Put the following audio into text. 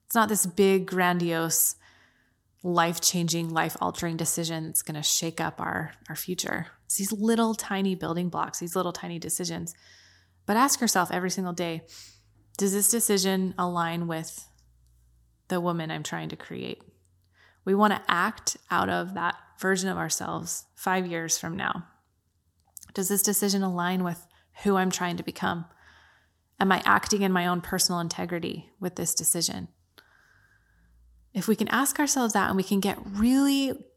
It's not this big, grandiose, life changing, life altering decision that's going to shake up our, our future. It's these little tiny building blocks, these little tiny decisions. But ask yourself every single day Does this decision align with the woman I'm trying to create? We want to act out of that version of ourselves five years from now does this decision align with who i'm trying to become am i acting in my own personal integrity with this decision if we can ask ourselves that and we can get really